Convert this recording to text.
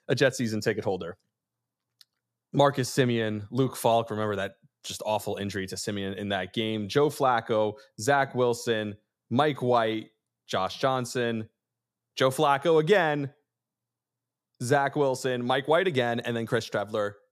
a Jets season ticket holder. Marcus Simeon, Luke Falk, remember that. Just awful injury to Simeon in that game. Joe Flacco, Zach Wilson, Mike White, Josh Johnson, Joe Flacco again, Zach Wilson, Mike White again, and then Chris Trevler.